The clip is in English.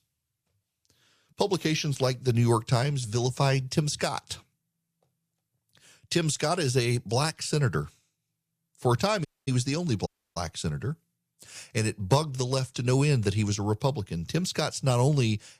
Publications like The New York Times vilified Tim Scott. Tim Scott is a black senator. For a time he was the only black senator. And it bugged the left to no end that he was a Republican. Tim Scott's not only